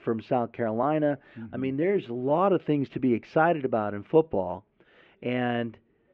from South Carolina. Mm-hmm. I mean, there's a lot of things to be excited about in football, and.